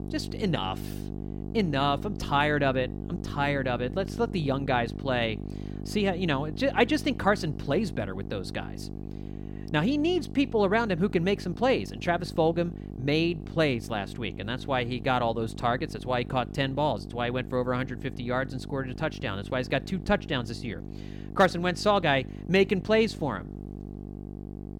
just enough. Enough. I'm tired of it. I'm tired of it. Let's let the young guys play. See how, you know, it just, I just think Carson plays better with those guys. Now he needs people around him who can make some plays, and Travis Fulgham made plays last week, and that's why he got all those targets. That's why he caught ten balls. That's why he went for over one hundred fifty yards and scored a touchdown. That's why he's got two touchdowns this year. Carson Wentz saw guy making plays for him.